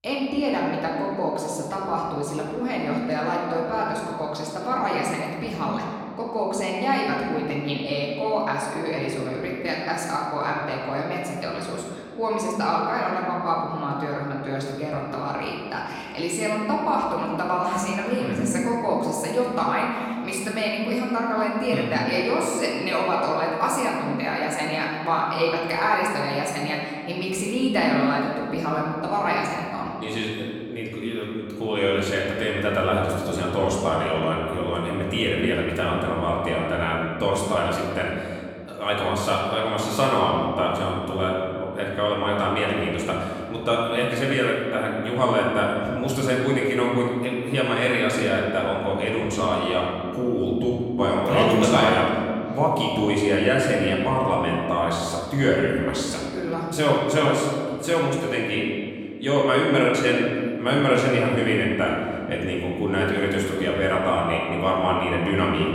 En tiedä, mitä kokouksessa tapahtui, sillä puheenjohtaja laittoi päätöskokouksesta varajäsenet pihalle. Kokoukseen jäivät kuitenkin EK, SY eli Suomen Yrittäjät, SAK, MTK ja Metsäteollisuus. Huomisesta alkaen olen vapaa puhumaan työryhmän työstä, kerrottavaa riittää. Eli siellä on tapahtunut tavallaan siinä viimeisessä mm. kokouksessa jotain, mistä me ei niin kuin ihan tarkalleen tiedetä. Mm. Ja jos ne ovat olleet asiantuntijajäseniä, vaan eivätkä äänestäviä jäseniä, niin miksi niitä ei laitettu pihalle, mutta varajäsenet on. Niin siis niin kuulijoille se, että teemme tätä lähetystä tosiaan torstaina, jolloin, jolloin emme tiedä vielä, mitä antero vartija on tänään torstaina sitten aikomassa, aikomassa sanoa, mutta se on, tulee ehkä olemaan jotain mielenkiintoista. Mutta ehkä se vielä tähän Juhalle, että musta se kuitenkin on kuin hieman eri asia, että onko edunsaajia kuultu vai onko edunsaajat... No, vakituisia jäseniä parlamentaarisessa työryhmässä. Kyllä. Se on, se, on, se on musta jotenkin, joo mä ymmärrän, sen, mä ymmärrän sen, ihan hyvin, että, että niin kuin kun näitä yritystukia perataan, niin, niin, varmaan niiden